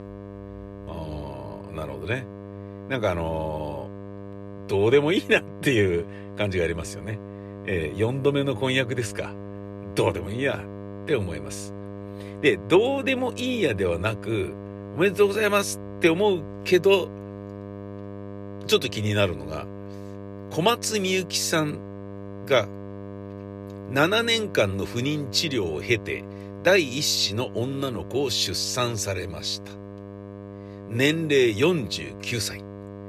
。あー、なるほどね。なんかあのー、どうでもいいなっていう感じがありますよね。えー、4度目の婚約ですか。どうでもいいやって思います。で、どうでもいいやではなく、おめでとうございますって思うけど、ちょっと気になるのが、小松みゆきさんが、7年間の不妊治療を経て、第一子の女の子を出産されました。年齢49歳